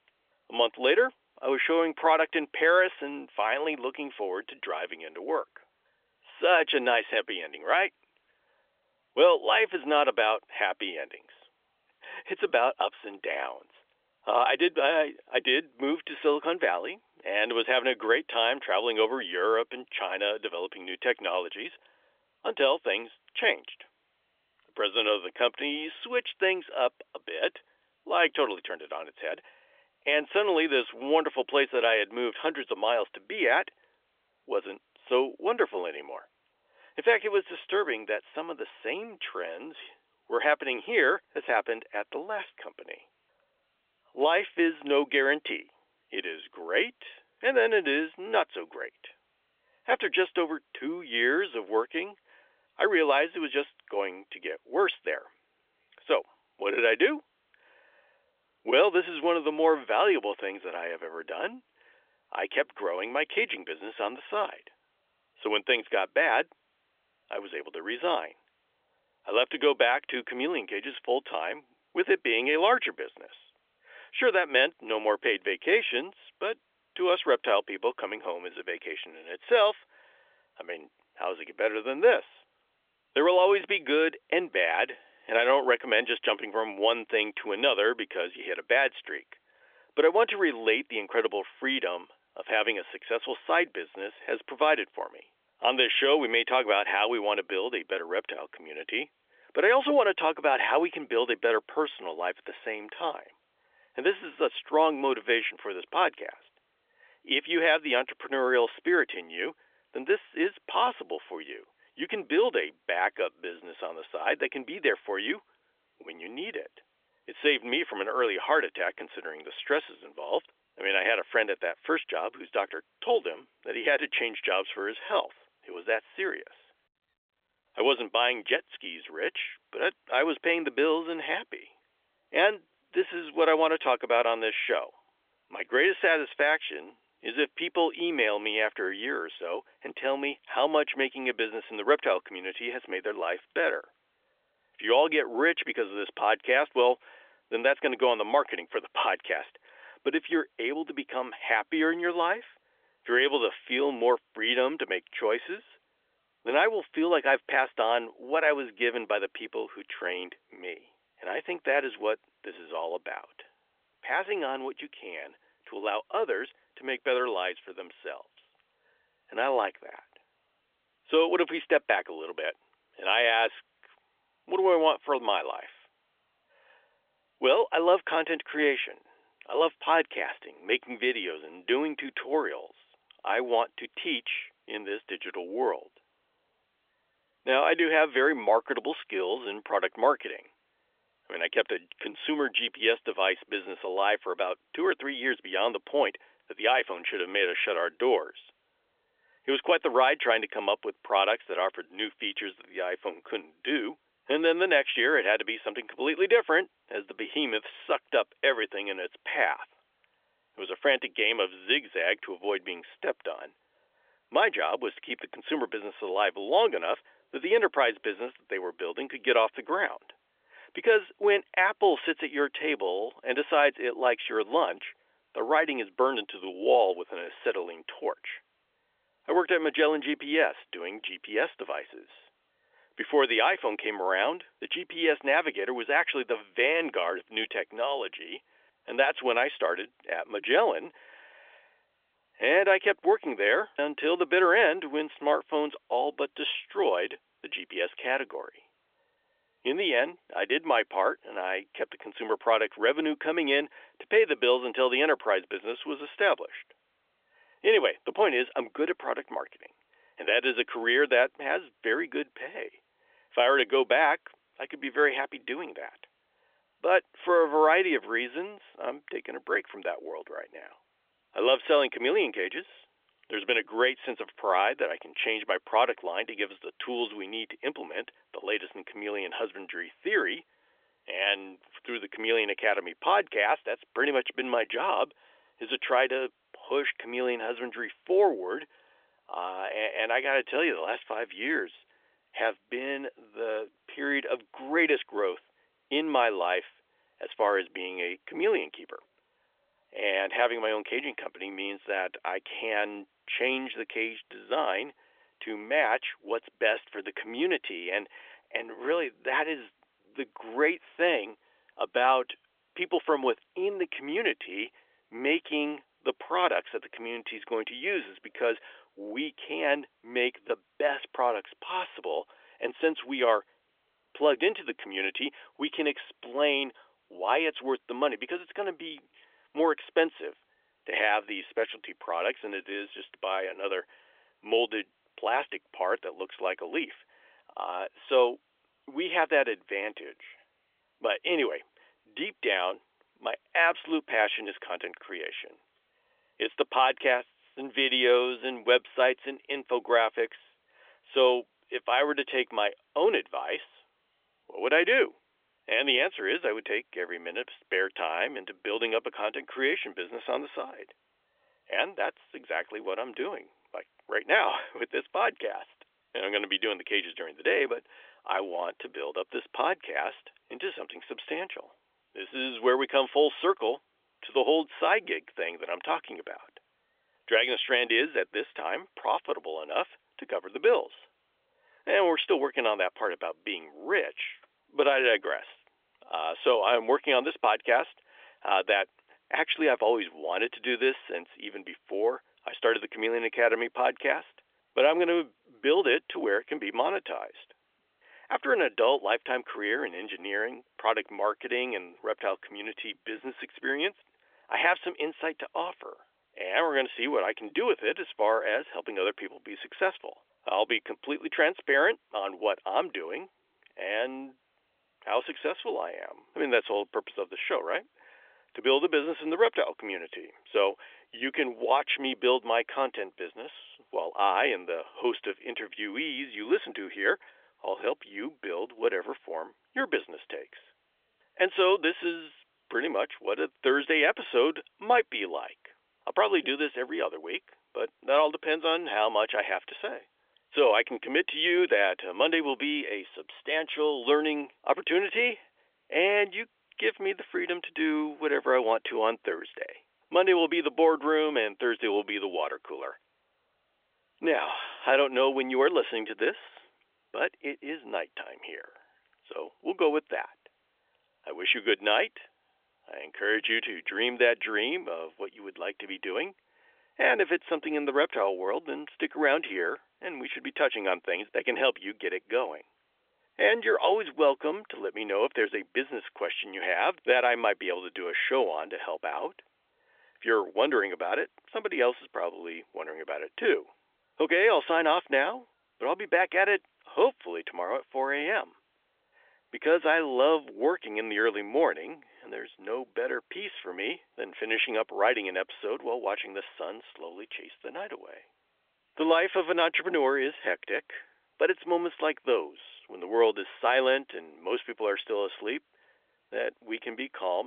A month later, i was showing product in paris and finally looking forward to driving into work such a nice happy ending right. well life is not about happy endings it's about ups and downs uh, i did I, I did move to silicon valley and was having a great time traveling over europe and china developing new technologies until things changed the president of the company switched things up a bit like totally turned it on its head. And suddenly, this wonderful place that I had moved hundreds of miles to be at wasn't so wonderful anymore. In fact, it was disturbing that some of the same trends were happening here as happened at the last company. Life is no guarantee, it is great, and then it is not so great. After just over two years of working, I realized it was just going to get worse there. So, what did I do? Well, this is one of the more valuable things that I have ever done. I kept growing my caging business on the side. So when things got bad, I was able to resign. I left to go back to chameleon cages full time, with it being a larger business. Sure, that meant no more paid vacations, but to us reptile people, coming home is a vacation in itself. I mean, how does it get better than this? There will always be good and bad. And I don't recommend just jumping from one thing to another because you hit a bad streak. But I want to relate the incredible freedom of having a successful side business has provided for me. On this show, we may talk about how we want to build a better reptile community, but I also want to talk about how we can build a better personal life at the same time. And this is a strong motivation for this podcast. If you have the entrepreneurial spirit in you, then this is possible for you. You can build a backup business on the side that can be there for you when you need it. It saved me from an early heart attack, considering the stresses involved. I mean, I had a friend at that first job whose doctor told him that he had to change jobs for his health. It was that serious. I wasn't buying jet skis rich, but I was paying the bills and happy. And this is what I want to talk about on this show. My greatest satisfaction is if people email me after a year or so and tell me how much making a business in the reptile community has made their life better. If you all get rich because of this podcast, well, then that's going to go on the marketing for the podcast. But if you're able to become happier in your life, if you're able to feel more freedom to make choices, then I will feel like I've passed on what I was given by the people who trained me. And I think that is what this is all about. Passing on what you can to allow others to make better lives for themselves. And I like that. So, what if we step back a little bit and I ask, what do I want for my life? Well, I love content creation. I love podcasting, making videos, and doing tutorials. I want to teach in this digital world. Now, I do have very marketable skills in product marketing. I mean, I kept a consumer GPS device business alive for about two or three years beyond the point. That the iPhone should have made us shut our doors. It was quite the ride trying to come up with products that offered new features that the iPhone couldn't do, and then the next year it had to be something completely different as the behemoth sucked up everything in its path. It was a frantic game of zigzag to avoid being stepped on. My job was to keep the consumer business alive long enough that the enterprise business that they were building could get off the ground. Because when Apple sits at your table and decides it likes your lunch, the writing is burned into the wall with an acetylene torch. I worked at Magellan GPS doing GPS devices. Before the iPhone came around, the GPS navigator was actually the vanguard of new technology, and that's when I started at Magellan. And I kept working there until the bitter end when smartphones all but destroyed the GPS category. In the end, I did my part and I kept the consumer product revenue coming in to pay the bills until the enterprise business was established. Anyway, the point is, I'm good at product marketing, and that is a career that has very good pay. If I were to go back, I could be very happy doing that. But for a variety of reasons, I'm taking a break from that world right now. I love selling chameleon cages there's been a great sense of pride that i can change my product line to give us the tools we need to implement the latest in chameleon husbandry theory. and through the chameleon academy podcast, that's pretty much been my job, is to try to push chameleon husbandry forward. Uh, and, and i gotta tell you, the last five years have been the period of greatest growth in my life as far as being a chameleon keeper. and having my own caging company means that i can, change the cage design to match what's best for the community and and really that is the great thing about people from within the community making the products that the community is going to use is because we can make the best products possible and since we are plugged into the community we can explain why it's worth the money because it's going to be more expensive to have these specialty products and it is just to buy another molded plastic part that looks like a leaf. Uh, so we have that advantage. But anyway, deep down, my absolute passion is content creation. It's the podcasts and videos and websites and infographics. So if I were to take my own advice, what would I do? And the answer is I would take every minute of spare time into building up a content creation business on the side. And that's exactly what I'm doing, like right now with this podcast. And I'm gonna be doing the cages during the day, but I want to build up this podcast into something substantial. This is where we come full circle to the whole side gig thing that I'm talking about. Dragon Strand is at this time profitable enough to cover the bills. And we're still working on that part about being rich. But I digress. Uh, so I'm working on this podcast uh, that actually I've always wanted to do this since even before I started the Chameleon Academy podcast. But I'm going to build it to where it can be monetized. After an adult lifetime career in engineering, product marketing, and reptile community business experience, I have some insight to offer, and we're going to see what I can do with it as far as helping other people be successful. I'll be completely transparent on what I'm doing, and. How successful I am. I mean, that's the whole purpose of the show, right? To build a business in the reptile community. So you can watch me build my content business while I and the host of interviewees you listen to here, I'll help you build whatever form your business takes. And so this is pretty much what a Thursday episode might be like. I'll probably do this every other week, but that all depends on how much I have to say. So, I can commit to you that Monday will be a substantial learning opportunity, and you give me the freedom to do whatever I want to on Thursday. Monday will be the boardroom, and Thursday will be the water cooler. Now, I don't know when you are listening to this, but it is nighttime here, so we'll go with that. I wish you good night. I encourage you to dream that dream of what you would like to be doing. And if it's something in the reptile world, then stick around here, and we should be touching on things that can help you get it going. And you're always welcome to let me know if there's a business question you have that I might be able to do a show on to help out. If you're wondering about it, somebody else is probably wondering about it, too. OK, I'll sign off now, but I'll be back at it hopefully tomorrow at 4 a.m. Because I love working in the early morning, and there's no better peace for me than finishing up writing an episode while watching the sun slowly chase the night away. The life of an entrepreneur is hectic, but it's moments like those, when the world is silent and most people are still asleep, that we can be